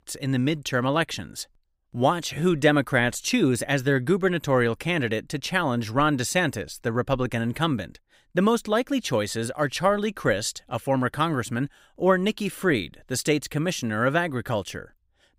in the midterm elections. Watch who Democrats choose as their gubernatorial candidate to challenge Ron DeSantis, the Republican incumbent. The most likely choices are Charlie Crist, a former congressman, or Nikki Freed, the state's commissioner of agriculture